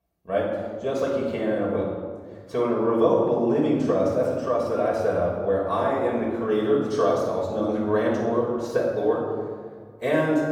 right? Just like you can in a will. So in a revocable living trust, that's a trust that I set up where I am the creator of the trust, also known as a grantor settlor, and